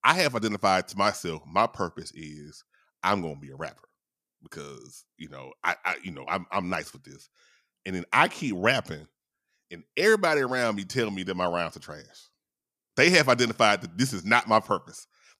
I have identified to myself. My purpose is I'm going to be a rapper because, you know, I, I, you know, I'm, I'm nice with this. And then I keep rapping and everybody around me tell me that my rhymes are trash. They have identified that this is not my purpose,